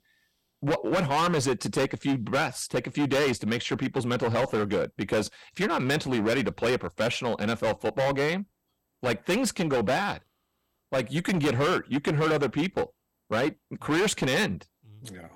what harm is it to take a few breaths take a few days to make sure people's mental health are good because if you're not mentally ready to play a professional nfl football game like things can go bad like you can get hurt you can hurt other people right and careers can end yeah.